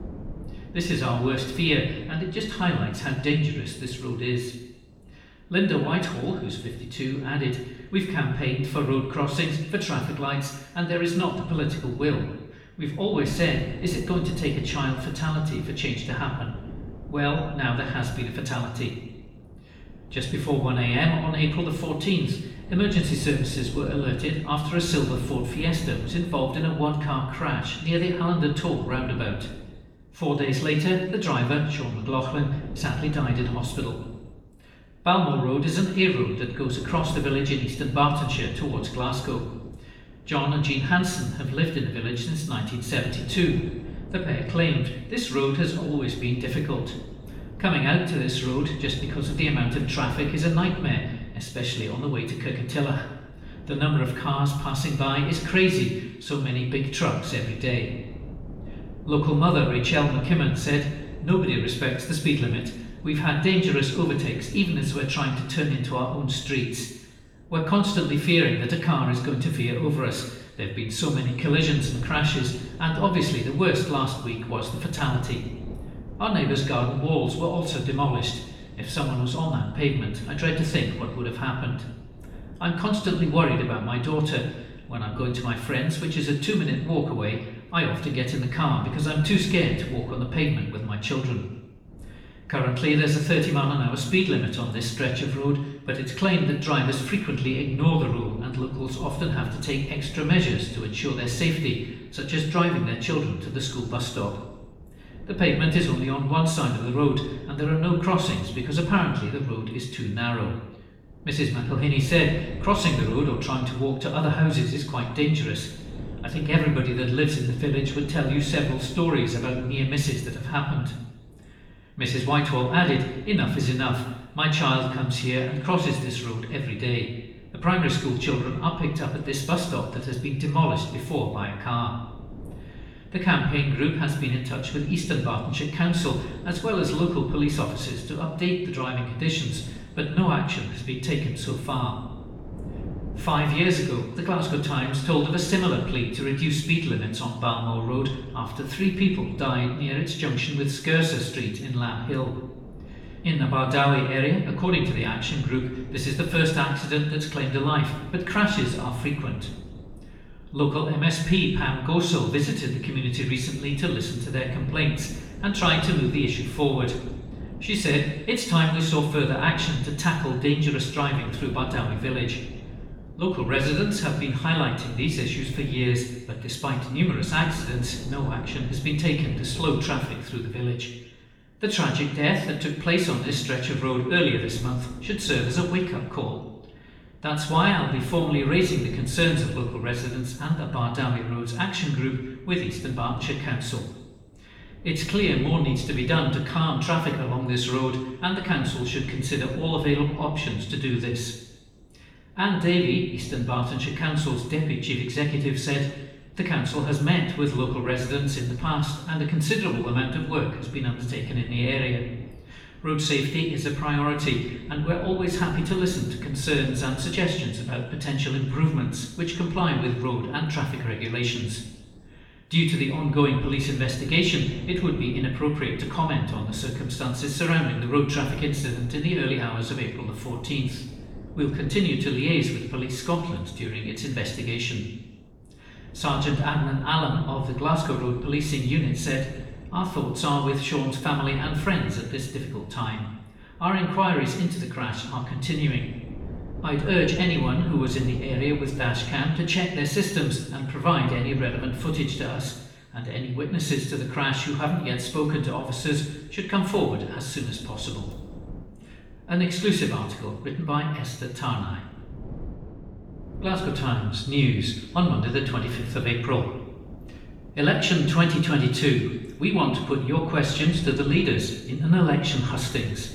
This is our worst fear, and it just highlights how dangerous this road is. Linda Whitehall, who's 52, added We've campaigned for road crossings, for traffic lights, and there is not the political will. We've always said, is it going to take a child fatality for change to happen? Well, now there has been a fatality. Just before 1am on April the 14th, emergency services were alerted after a silver Ford Fiesta was involved in a one car crash near the Allender Toll roundabout four days later the driver sean mclaughlin sadly died in hospital balmore road is an a road that goes across the village in eastern bartonshire towards glasgow john and jean hansen have lived in the village since nineteen seventy two the pair claimed this road has always been difficult coming out to this road just because of the amount of traffic is a nightmare especially on the way to kirkintilloch the number of cars passing by is crazy so many big trucks every day. Local mother Rachel McKimmon said, Nobody respects the speed limit. We've had dangerous overtakes even as we're trying to turn into our own streets. We're constantly fearing that a car is going to veer over us. There have been so many collisions and crashes, and obviously the worst last week was the fatality. Our neighbours' garden walls were also demolished. If someone was on that pavement, I dread to think what would have happened. I'm constantly worried about my daughter. When I'm going to my friends, which is a two minute walk away, I often get in the car because I'm too scared to walk on the pavement with my children. Currently, there's a 30 mile an hour speed limit on this stretch of road, but it's claimed that drivers frequently ignore the rule and locals often have to take extra measures to ensure their safety, such as driving their children to the school bus stop. The pavement is only on one side of the road and there are no crossings because apparently the road is too narrow. Mrs McElhinney said, Crossing the road or trying to walk to other houses is quite dangerous. I think everybody that lives in the village would tell you several stories about near misses that have happened. Mrs Whitehall added, Enough is enough. My child comes here and crosses this road every day. The primary school children are picked up at this bus stop that has been demolished before by a car. The campaign group has been in touch with Eastern Bartonshire Council as well as local police officers to update the driving conditions, but no action has been taken so far. Five years ago, the Glasgow Times told of a similar plea to reduce speed limits on Balmore Road after three people died near its junction with Scursa Street in Lamb Hill. In the Bardawi area, according to the action group, this is the first accident that's claimed a life, but crashes are frequent local msp pam gosel visited the community recently to listen to their complaints and try to move the issue forward she said it's time we saw further action to tackle dangerous driving through badawi village local residents have been highlighting these issues for years but despite numerous accidents no action has been taken to slow traffic through the village the tragic death that took place on this stretch of road earlier this month should serve as a wake up call that's why I'll be formally raising the concerns of local residents and the Bardawi Roads Action Group with Eastern Bartonshire Council. It's clear more needs to be done to calm traffic along this road, and the council should consider all available options to do this. Anne Davy, Eastern Bartonshire Council's Deputy Chief Executive, said the Council has met with local residents in the past, and a considerable amount of work has been undertaken in the area. Road safety is a priority and we're always happy to listen to concerns and suggestions about potential improvements which comply with road and traffic regulations. Due to the ongoing police investigation, it would be inappropriate to comment on the circumstances surrounding the road traffic incident in the early hours of April the 14th. We'll continue to liaise with Police Scotland during its investigation. Sergeant Adnan Alam of the Glasgow Road Policing Unit said, our thoughts are with Sean's family and friends at this difficult time. Our inquiries into the crash are continuing. I'd urge anyone who was in the area with Dashcam to check their systems and provide any relevant footage to us, and any witnesses to the crash who haven't yet spoken to officers should come forward as soon as possible. An exclusive article written by Esther Tarnay. Glasgow Times News on Monday, the 25th of April. Election 2022. We want to put your questions to the leaders in an election hustings.